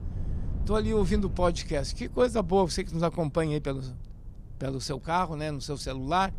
Tô ali ouvindo o podcast. Que coisa boa você que nos acompanha aí pelos, pelo seu carro, né? no seu celular.